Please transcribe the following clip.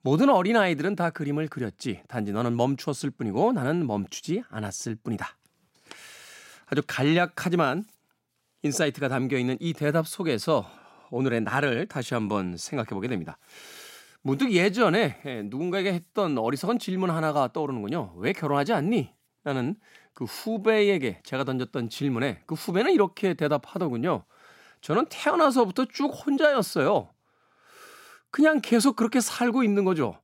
모든 어린아이들은 다 그림을 그렸지 단지 너는 멈추었을 뿐이고 나는 멈추지 않았을 뿐이다.아주 간략하지만 인사이트가 담겨 있는 이 대답 속에서 오늘의 나를 다시 한번 생각해 보게 됩니다. 문득 예전에 누군가에게 했던 어리석은 질문 하나가 떠오르는군요. 왜 결혼하지 않니? 라는 그 후배에게 제가 던졌던 질문에 그 후배는 이렇게 대답하더군요. 저는 태어나서부터 쭉 혼자였어요. 그냥 계속 그렇게 살고 있는 거죠.